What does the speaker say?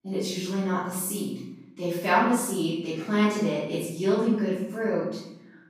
and it's usually not the seed. They found a seed, they planted it, it's yielding good fruit,